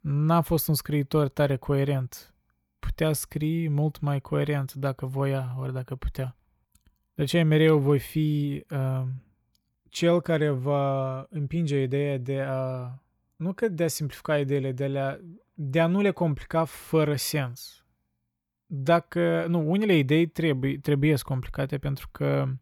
n-a fost un scriitor tare coerent putea scrie mult mai coerent dacă voia, ori dacă putea. De aceea mereu voi fi uh, cel care va împinge ideea de a nu că de a simplifica ideile, de a, lea, de a nu le complica fără sens. Dacă, nu, unele idei trebuie trebuie complicate pentru că